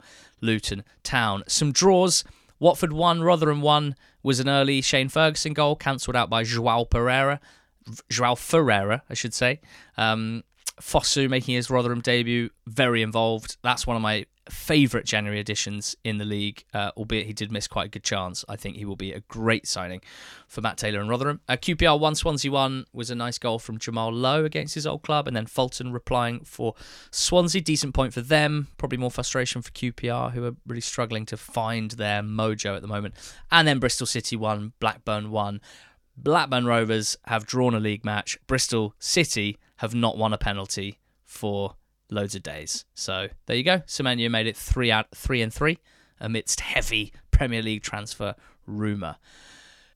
Luton Town. Some draws. Watford one, than won, one was an early Shane Ferguson goal cancelled out by Joao Pereira. Joao Ferreira I should say um Fossu making his Rotherham debut very involved that's one of my favorite January additions in the league uh, albeit he did miss quite a good chance I think he will be a great signing for Matt Taylor and Rotherham uh, QPR 1 Swansea 1 was a nice goal from Jamal Lowe against his old club and then Fulton replying for Swansea decent point for them probably more frustration for QPR who are really struggling to find their mojo at the moment and then Bristol City won, Blackburn 1 Blackburn Rovers have drawn a league match. Bristol City have not won a penalty for loads of days. So there you go. Semenya made it 3 out, three, and 3 amidst heavy Premier League transfer rumour.